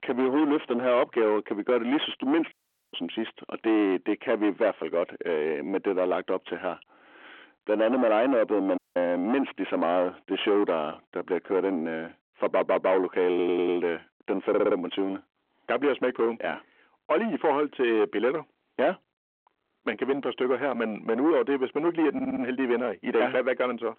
kan vi overhovedet løfte den her opgave, kan vi gøre det lige så st- mindst stort som sidst? Og det, det kan vi i hvert fald godt øh, med det, der er lagt op til her. Blandt andet med legen op, men øh, mindst lige så meget. Det show der der bliver kørt ind øh, fra baglokalet øh, den 25. Der bliver smæk på ja. Og lige i forhold til billetter? Ja. Man kan vinde et par stykker her, men, men udover det, hvis man nu ikke lige er den heldige vinder i dag, ja. hvad, hvad gør man så?